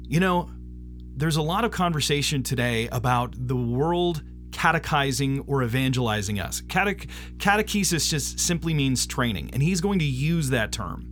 You know, there's a lot of conversation today about the world, Catechizing or evangelizing us. Cate- catechesis just simply means training, and he's going to use that term.